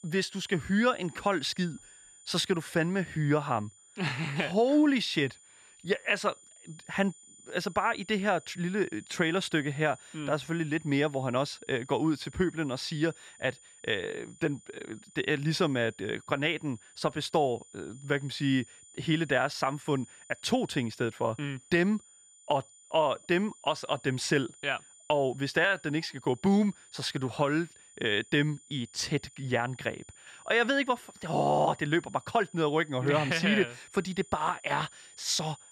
hvis du skal hyre en kold skid, så skal du fandme hyre ham. Holy shit! Ja, altså han. Altså bare i det her t- lille trailerstykke her, mm. der er selvfølgelig lidt mere hvor han også øh, går ud til pøblen og siger at øh, den øh, det er ligesom, at øh, granaten så består, øh, hvad kan man sige, hele deres samfund af to ting i stedet for mm. dem og og dem og, og dem selv. Yeah. Og hvis det er at den ikke skal gå boom, så skal du holde øh, dem i tæt jerngreb. Og jeg ved ikke hvor åh oh, det løber bare koldt ned ad ryggen at høre yeah. ham sige det, fordi det bare er så